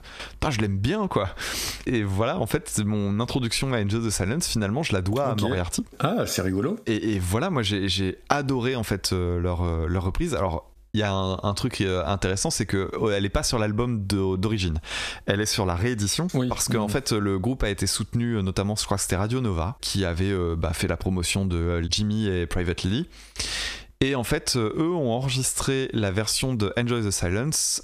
tain, je l'aime bien quoi. Et voilà, en fait, mon introduction à Angels of Silence, finalement, je la dois à okay. Moriarty. Ah, c'est rigolo. Et, et voilà, moi, j'ai, j'ai adoré, en fait, leur, leur reprise. Alors, il y a un, un truc intéressant, c'est qu'elle n'est pas sur l'album de, d'origine. Elle est sur la réédition, oui. parce oui. qu'en fait, le groupe a été soutenu, notamment, je crois que c'était Radio Nova, qui avait euh, bah, fait la promotion de Jimmy et Private Lee. Et en fait, eux ont enregistré la version de *Enjoy the Silence*